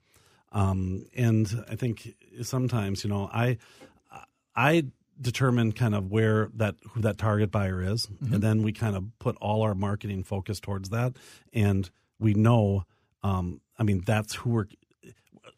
Um, and I think sometimes, you know, I I determine kind of where that, who that target buyer is, mm-hmm. and then we kind of put all our marketing focus towards that, and we know. Um, I mean that's who we're